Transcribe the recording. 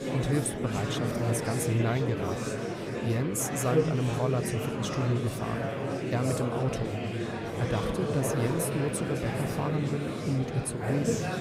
und Hilfsbereitschaft in das Ganze hineingeraten. Jens sei mit einem Roller zum Fitnessstudio gefahren. Er mit dem Auto. Er dachte, dass Jens nur zu Rebecca fahren will, um mit ihr zu reden.